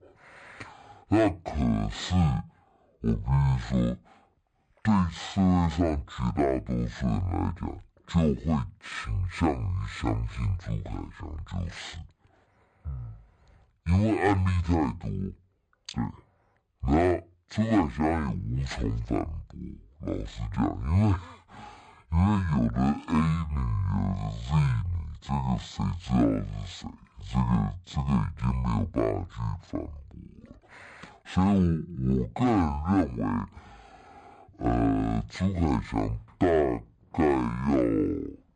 。那可是我必如说，对社会上绝大多数人来讲，就会倾向于相信朱凯祥就是，嗯，因为案例太多。对，那朱凯祥也无从反驳。老实讲，因为因为有的 A 女，有的 Z 女，这个谁知道是谁？这个这个已经没有办法去反驳了。所以我，我我个人认为。呃，朱凯翔大概要